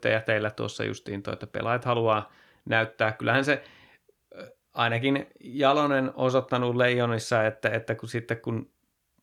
teillä tuossa justiin toi, että pelaajat haluaa näyttää. Kyllähän se ainakin Jalonen osoittanut leijonissa, että, että kun sitten kun